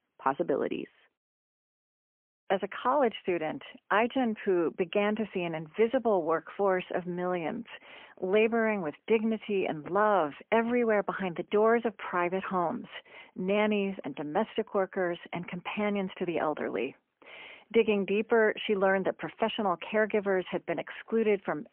possibilities. As a college student, Ai Po began to see an invisible workforce of millions, laboring with dignity and love everywhere behind the doors of private homes, nannies and domestic workers, and companions to the elderly. Digging deeper, she learned that professional caregivers had been excluded from